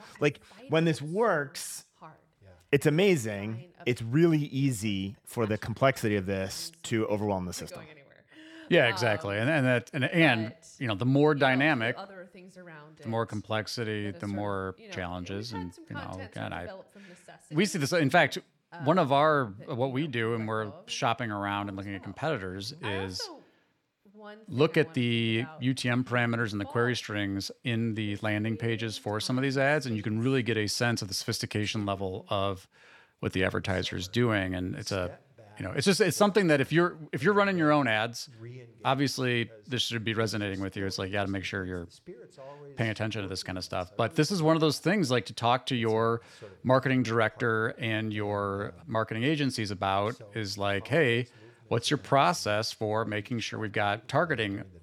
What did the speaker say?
like when this works, it's amazing. It's really easy for the complexity of this to overwhelm the system. Yeah, exactly. And and that and and you know, the more dynamic, the more complexity, the more challenges. And you know, again, I we see this in fact one of our what we do and we're shopping around and looking at competitors is look at the UTM parameters and the query strings in the landing pages for some of these ads and you can really get a sense of the sophistication level of what the advertiser is doing. And it's a you know, it's just it's something that if you're if you're running your own ads, obviously this should be resonating with you. It's like you gotta make sure you're paying attention to this kind of stuff. But this is one of those things like to talk to your Marketing director and your marketing agencies about is like, hey, what's your process for making sure we've got targeting